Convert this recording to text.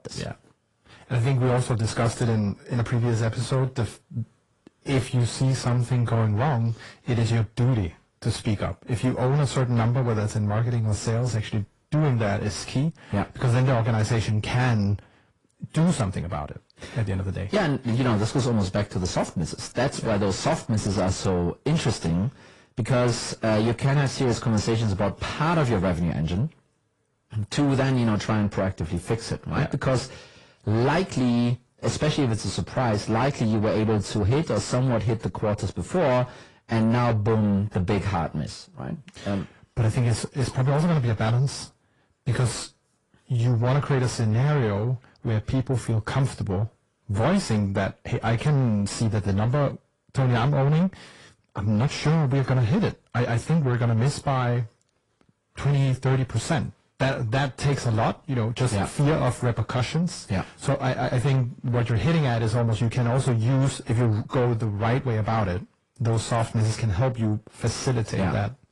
this? Yeah And I think we also discussed it in, in a previous episode the, if you see something going wrong, it is your duty to speak up. If you own a certain number, whether it's in marketing or sales, actually doing that is key yeah. because then the organization can do something about it. At the end of the day, yeah, and you know this goes almost back to the soft misses. That's yeah. why those soft misses are so interesting, because uh, you can have serious conversations about part of your revenue engine to then you know try and proactively fix it, right? Yeah. Because likely, especially if it's a surprise, likely you were able to hit or somewhat hit the quarters before, and now boom, the big hard miss, right? Um, but I think it's it's probably also going to be a balance, because you want to create a scenario where people feel comfortable voicing that hey i can see that the number tony i'm owning i'm not sure we are going to hit it i, I think we're going to miss by 20 30 percent that that takes a lot you know just yeah. fear of repercussions yeah. so I, I think what you're hitting at is almost you can also use if you go the right way about it those soft misses can help you facilitate yeah. that